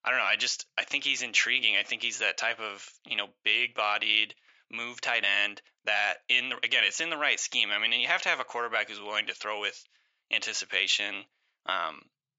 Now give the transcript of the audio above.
I don't know. I just I think he's intriguing. I think he's that type of you know big bodied move tight end that in the, again it's in the right scheme. I mean, and you have to have a quarterback who's willing to throw with anticipation um,